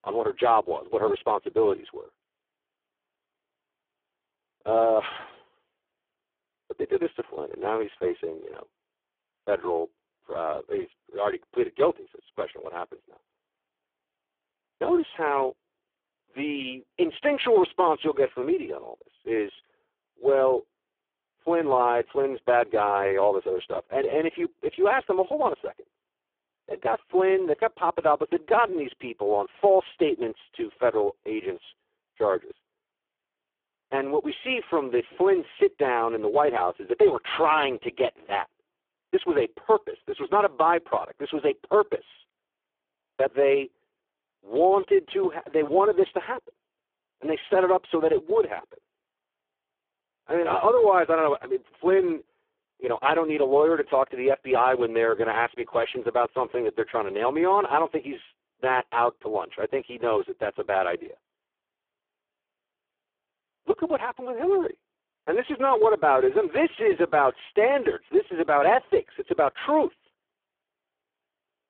on what her job was, what her responsibilities were. Uh, but they did this to Flynn, and now he's facing, you know, federal. Uh, he's already pleaded guilty, so it's a question of what happens now. Notice how the instinctual response you'll get from the media on all this is, well. Flynn lied. Flynn's bad guy. All this other stuff. And, and if, you, if you ask them, a hold on a second, they've got Flynn. They've got Papadopoulos. They've gotten these people on false statements to federal agents charges. And what we see from the Flynn sit down in the White House is that they were trying to get that. This was a purpose. This was not a byproduct. This was a purpose that they wanted to. Ha- they wanted this to happen, and they set it up so that it would happen. I mean, otherwise, I don't know. I mean, Flynn, you know, I don't need a lawyer to talk to the FBI when they're going to ask me questions about something that they're trying to nail me on. I don't think he's that out to lunch. I think he knows that that's a bad idea. Look at what happened with Hillary. And this is not what aboutism. This is about standards. This is about ethics. It's about truth.